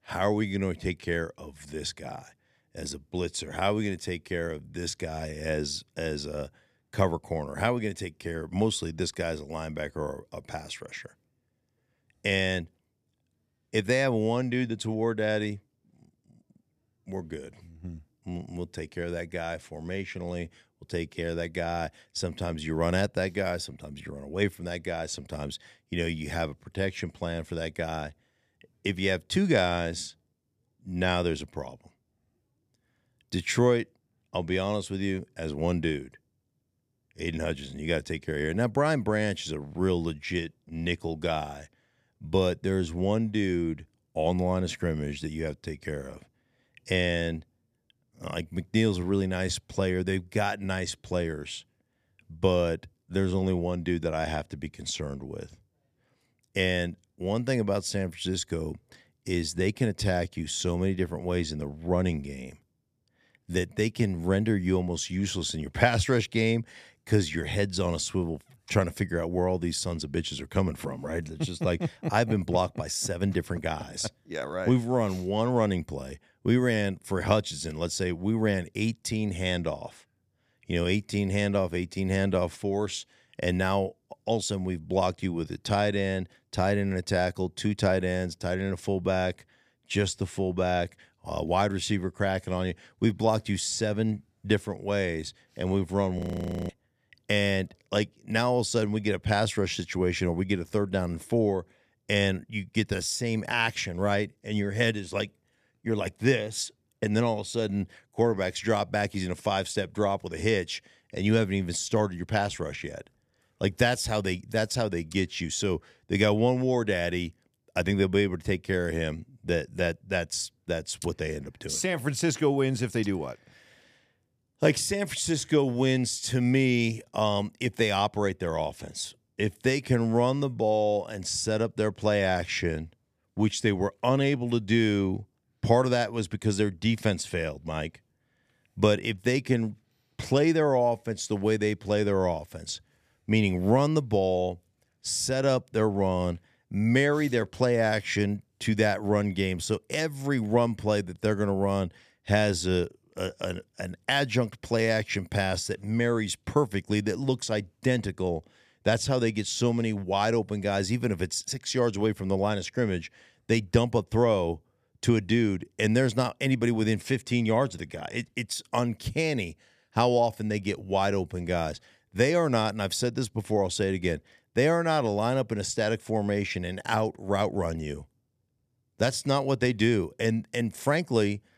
how are we going to take care of this guy as a blitzer how are we going to take care of this guy as as a cover corner how are we going to take care of mostly this guy's a linebacker or a pass rusher and if they have one dude that's a war daddy, we're good. Mm-hmm. We'll take care of that guy formationally. We'll take care of that guy. Sometimes you run at that guy. Sometimes you run away from that guy. Sometimes you know you have a protection plan for that guy. If you have two guys, now there's a problem. Detroit, I'll be honest with you, as one dude, Aiden Hutchinson, you got to take care of here. Now Brian Branch is a real legit nickel guy but there's one dude on the line of scrimmage that you have to take care of and like mcneil's a really nice player they've got nice players but there's only one dude that i have to be concerned with and one thing about san francisco is they can attack you so many different ways in the running game that they can render you almost useless in your pass rush game because your head's on a swivel Trying to figure out where all these sons of bitches are coming from, right? It's just like I've been blocked by seven different guys. Yeah, right. We've run one running play. We ran for Hutchinson, let's say we ran 18 handoff, you know, 18 handoff, 18 handoff force. And now all of a sudden we've blocked you with a tight end, tight end and a tackle, two tight ends, tight end and a fullback, just the fullback, a wide receiver cracking on you. We've blocked you seven different ways and we've run and like now all of a sudden we get a pass rush situation or we get a third down and 4 and you get the same action right and your head is like you're like this and then all of a sudden quarterback's drop back he's in a five step drop with a hitch and you haven't even started your pass rush yet like that's how they that's how they get you so they got one war daddy i think they'll be able to take care of him that that that's that's what they end up doing san francisco wins if they do what like San Francisco wins to me um, if they operate their offense. If they can run the ball and set up their play action, which they were unable to do, part of that was because their defense failed, Mike. But if they can play their offense the way they play their offense, meaning run the ball, set up their run, marry their play action to that run game. So every run play that they're going to run has a. A, a, an adjunct play action pass that marries perfectly that looks identical. That's how they get so many wide open guys, even if it's six yards away from the line of scrimmage. They dump a throw to a dude, and there's not anybody within 15 yards of the guy. It, it's uncanny how often they get wide open guys. They are not, and I've said this before, I'll say it again they are not a lineup in a static formation and out route run you. That's not what they do. And And frankly,